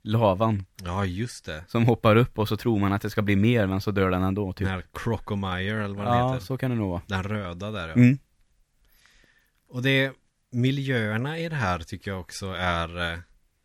Lavan Ja just det Som hoppar upp och så tror man att det ska bli mer men så dör den ändå typ Den här Crocomire eller vad ja, den heter Ja så kan det nog vara Den röda där ja. Mm Och det är... Miljöerna i det här tycker jag också är